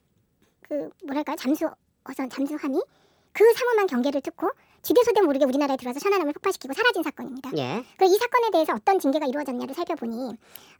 그 뭐랄까요 잠수. 어선 잠수함이 그 삼엄한 경계를 뚫고 쥐대소대 모르게 우리나라에 들어와서 선안함을 폭파시키고 사라진 사건입니다. 예. 그리고 이 사건에 대해서 어떤 징계가 이루어졌냐를 살펴보니